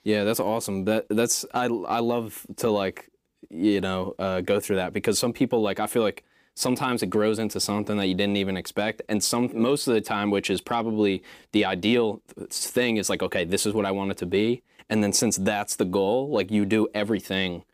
yeah that's awesome That that's i, I love to like you know uh, go through that because some people like i feel like sometimes it grows into something that you didn't even expect and some most of the time which is probably the ideal thing is like okay this is what i wanted to be and then since that's the goal like you do everything